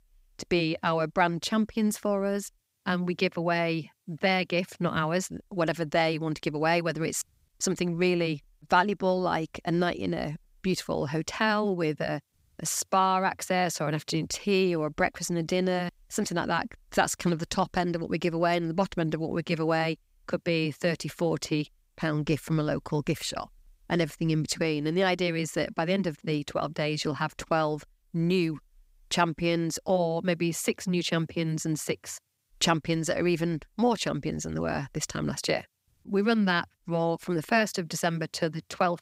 to be our brand champions for us, and we give away their gift, not ours, whatever they want to give away, whether it's something really valuable like a night in a beautiful hotel with a, a spa access or an afternoon tea or a breakfast and a dinner something like that that's kind of the top end of what we give away and the bottom end of what we give away could be 30-40 pound gift from a local gift shop and everything in between and the idea is that by the end of the 12 days you'll have 12 new champions or maybe 6 new champions and 6 champions that are even more champions than there were this time last year we run that role from the 1st of December to the